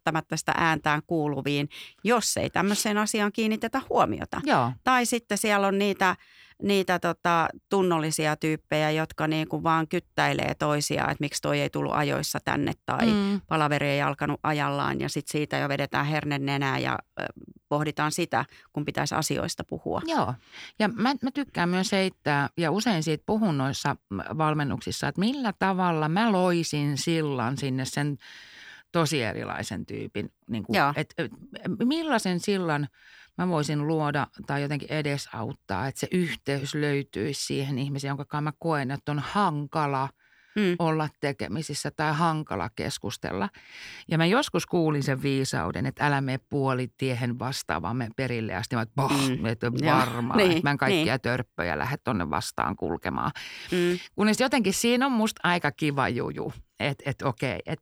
sitä ääntään kuuluviin, jos ei tämmöiseen asiaan kiinnitetä huomiota. Jaa. Tai sitten siellä on niitä Niitä tota, tunnollisia tyyppejä, jotka niin kuin vaan kyttäilee toisia, että miksi toi ei tullut ajoissa tänne tai mm. palaveri ei alkanut ajallaan ja sitten siitä jo vedetään hernen nenää ja pohditaan sitä, kun pitäisi asioista puhua. Joo. Ja mä, mä tykkään myös heittää ja usein siitä puhun noissa valmennuksissa, että millä tavalla mä loisin sillan sinne sen... Tosi erilaisen tyypin, niin kuin, että millaisen sillan mä voisin luoda tai jotenkin edesauttaa, että se yhteys löytyisi siihen ihmiseen, jonka kanssa mä koen, että on hankala hmm. olla tekemisissä tai hankala keskustella. Ja mä joskus kuulin sen viisauden, että älä mene puolitiehen vastaan, vaan perille asti. Mä et, bah, hmm. et ole hmm. varma, ja. että niin. mä en kaikkia niin. törppöjä lähde tuonne vastaan kulkemaan. Hmm. Kunnes jotenkin siinä on musta aika kiva juju että et okei,